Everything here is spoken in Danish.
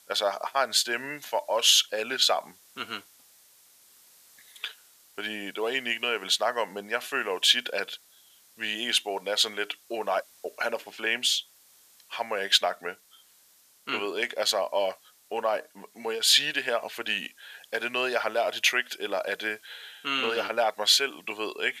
altså, har en stemme for os alle sammen. Mm-hmm. Fordi det var egentlig ikke noget, jeg vil snakke om, men jeg føler jo tit, at vi i e-sporten er sådan lidt, åh oh, nej, oh, han er fra Flames, ham må jeg ikke snakke med. Du mm. ved ikke, altså, og åh oh, nej, må jeg sige det her, fordi er det noget, jeg har lært i Tricked, eller er det mm. noget, jeg har lært mig selv, du ved